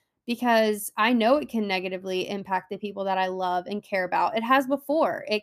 because I know it can negatively impact the people that I love and care about. It has before. It